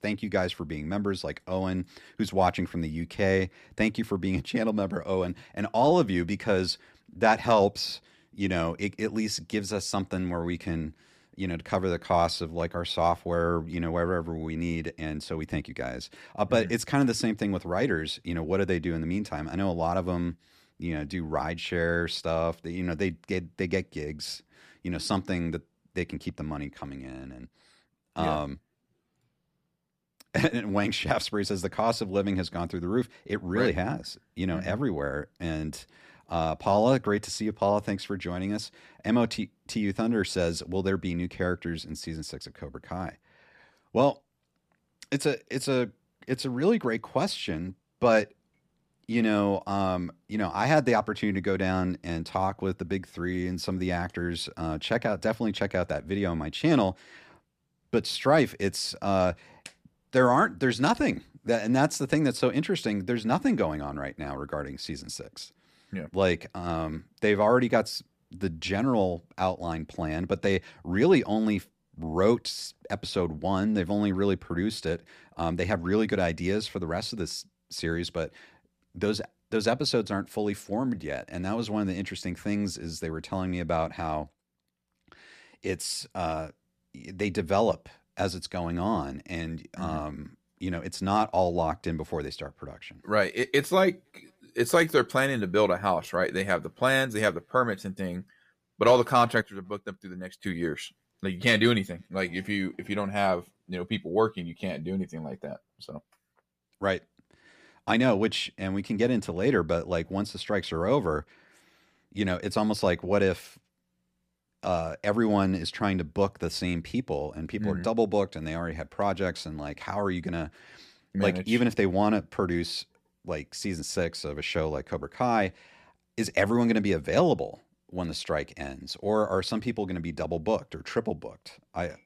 Thank you guys for being members, like Owen, who's watching from the UK. Thank you for being a channel member, Owen, and all of you because that helps. You know, it at least gives us something where we can, you know, to cover the costs of like our software, you know, wherever we need. And so we thank you guys. Uh, mm-hmm. But it's kind of the same thing with writers. You know, what do they do in the meantime? I know a lot of them you know, do rideshare stuff. They you know they get they get gigs, you know, something that they can keep the money coming in. And, um, yeah. and Wang Shaftsbury says the cost of living has gone through the roof. It really right. has, you know, yeah. everywhere. And uh, Paula, great to see you, Paula. Thanks for joining us. M O T U Thunder says, will there be new characters in season six of Cobra Kai? Well it's a it's a it's a really great question, but you know, um, you know, I had the opportunity to go down and talk with the big three and some of the actors uh, check out definitely check out that video on my channel but strife it's uh, there aren't there's nothing that, and that's the thing that's so interesting there's nothing going on right now regarding season six yeah. like um, they 've already got the general outline plan, but they really only wrote episode one they 've only really produced it. Um, they have really good ideas for the rest of this series but those those episodes aren't fully formed yet, and that was one of the interesting things. Is they were telling me about how it's uh, they develop as it's going on, and um, you know it's not all locked in before they start production. Right. It's like it's like they're planning to build a house, right? They have the plans, they have the permits and thing, but all the contractors are booked up through the next two years. Like you can't do anything. Like if you if you don't have you know people working, you can't do anything like that. So, right. I know, which, and we can get into later, but like once the strikes are over, you know, it's almost like what if uh, everyone is trying to book the same people and people mm-hmm. are double booked and they already had projects? And like, how are you going to, like, even if they want to produce like season six of a show like Cobra Kai, is everyone going to be available when the strike ends? Or are some people going to be double booked or triple booked? I,